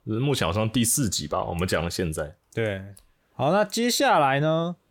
是《木桥商》第四集吧？我们讲现在对，好，那接下来呢